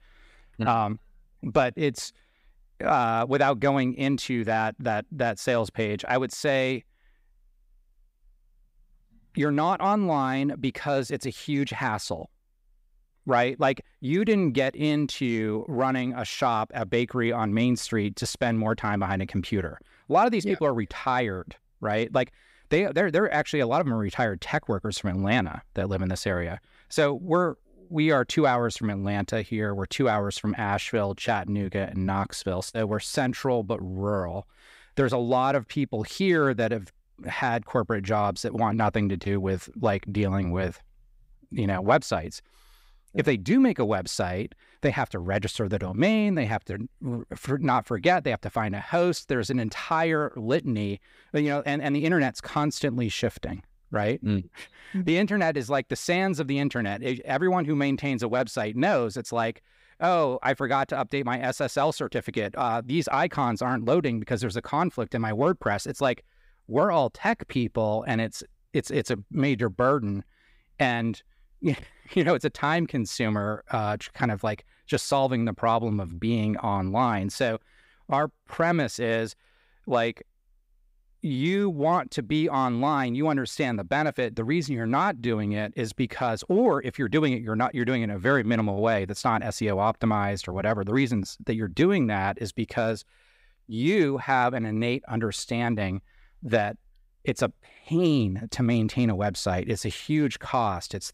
Yeah. Um, but it's uh, without going into that, that, that sales page, I would say, you're not online because it's a huge hassle right like you didn't get into running a shop a bakery on main street to spend more time behind a computer a lot of these yeah. people are retired right like they, they're they actually a lot of them are retired tech workers from atlanta that live in this area so we're we are two hours from atlanta here we're two hours from asheville chattanooga and knoxville so we're central but rural there's a lot of people here that have had corporate jobs that want nothing to do with like dealing with, you know, websites. If they do make a website, they have to register the domain. They have to not forget. They have to find a host. There's an entire litany, you know, and, and the internet's constantly shifting, right? Mm. the internet is like the sands of the internet. Everyone who maintains a website knows it's like, oh, I forgot to update my SSL certificate. Uh, these icons aren't loading because there's a conflict in my WordPress. It's like, we're all tech people, and it's it's it's a major burden. And you know, it's a time consumer, uh, kind of like just solving the problem of being online. So our premise is, like, you want to be online. You understand the benefit. The reason you're not doing it is because, or if you're doing it, you're not you're doing it in a very minimal way that's not SEO optimized or whatever. The reasons that you're doing that is because you have an innate understanding that it's a pain to maintain a website it's a huge cost it's